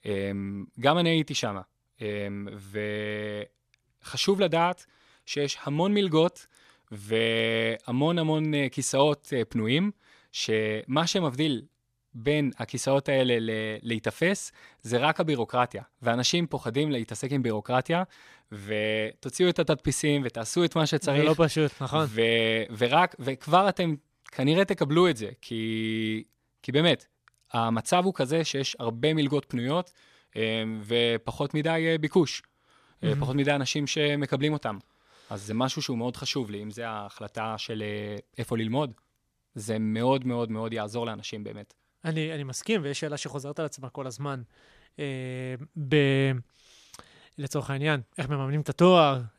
גם אני הייתי שם. וחשוב לדעת שיש המון מלגות והמון המון כיסאות פנויים, שמה שמבדיל בין הכיסאות האלה להיתפס, זה רק הבירוקרטיה. ואנשים פוחדים להתעסק עם בירוקרטיה, ותוציאו את התדפיסים ותעשו את מה שצריך. זה לא פשוט, נכון. ו- ו- ורק, וכבר אתם כנראה תקבלו את זה, כי... כי באמת, המצב הוא כזה שיש הרבה מלגות פנויות ופחות מדי ביקוש, mm-hmm. פחות מדי אנשים שמקבלים אותם. אז זה משהו שהוא מאוד חשוב לי, אם זה ההחלטה של איפה ללמוד, זה מאוד מאוד מאוד יעזור לאנשים באמת. אני, אני מסכים, ויש שאלה שחוזרת על עצמה כל הזמן, אה, ב... לצורך העניין, איך מממנים את התואר,